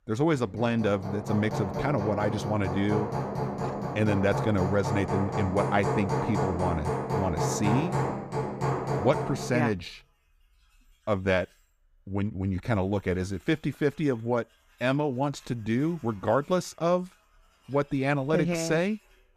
there's always a blend of that's a mix of kind of what I just want to do and then that's going to resonate in, in what I think people want to want to see what percentage yeah. of that when when you kind of look at it, is it 50 50 of what Emma wants to do regardless of what the analytics mm-hmm. say